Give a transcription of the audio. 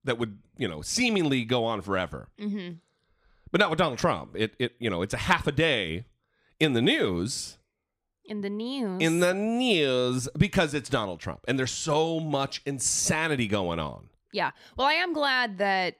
that would, you know, seemingly go on forever. Mm-hmm. But not with Donald Trump. It, it you know it's a half a day in the news, in the news, in the news because it's Donald Trump and there's so much insanity going on. Yeah. Well, I am glad that